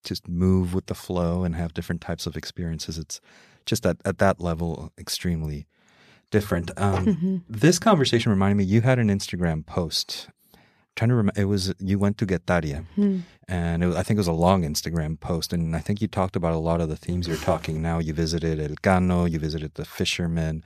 just move with the flow and have different types of experiences. It's just at, at that level extremely different. Um, this conversation reminded me you had an Instagram post. I'm trying to remember, it was you went to Getaria and it was, I think it was a long Instagram post. And I think you talked about a lot of the themes you're talking now. You visited Elcano, you visited the fishermen,